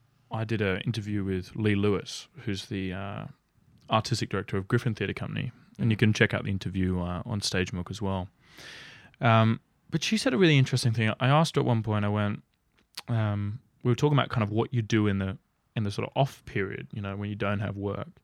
I did an interview with Lee Lewis, who's the uh, artistic director of Griffin Theatre Company, and mm-hmm. you can check out the interview uh, on StageMook as well. Um, but she said a really interesting thing. I asked her at one point. I went. Um, we were talking about kind of what you do in the in the sort of off period, you know, when you don't have work.